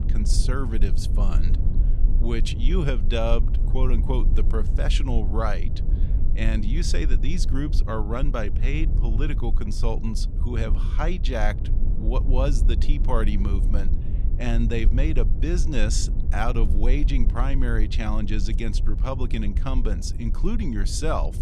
Conservatives Fund, which you have dubbed, quote unquote, the professional right. And you say that these groups are run by paid political consultants who have hijacked what was the Tea Party movement, and they've made a business out of waging primary challenges against Republican incumbents, including yourself,